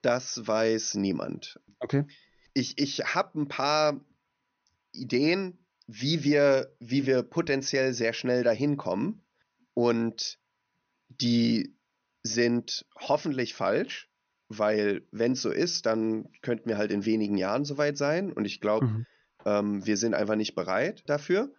das weiß niemand. Okay. Ich, ich habe ein paar Ideen, wie wir, wie wir potenziell sehr schnell da hinkommen. Und die sind hoffentlich falsch, weil wenn es so ist, dann könnten wir halt in wenigen Jahren soweit sein. Und ich glaube, mhm. ähm, wir sind einfach nicht bereit dafür.